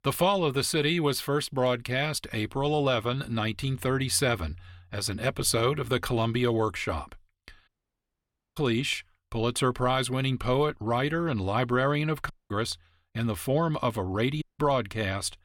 The Fall of the City was first broadcast April 11, 1937, as an episode of the Columbia Workshop. McLeish, Pulitzer Prize winning poet, writer, and librarian of Congress. In the form of a radio broadcast,